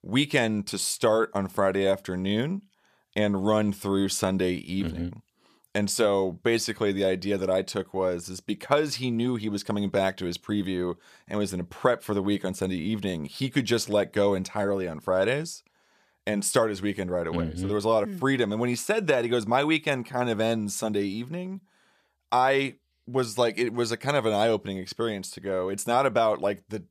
weekend to start on Friday afternoon and run through Sunday evening. Mm-hmm. And so basically the idea that I took was is because he knew he was coming back to his preview and was in a prep for the week on Sunday evening, he could just let go entirely on Fridays and start his weekend right away. Mm-hmm. So there was a lot of freedom and when he said that he goes my weekend kind of ends Sunday evening. I was like it was a kind of an eye-opening experience to go. It's not about like the